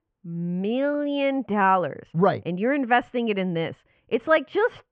million dollars right and you're investing it in this it's like just